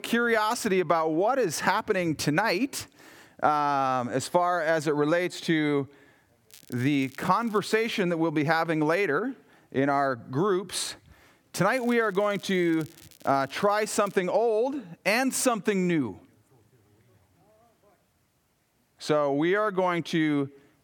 curiosity about what is happening tonight, um, as far as it relates to the conversation that we'll be having later in our groups, tonight we are going to uh, try something old and something new. So we are going to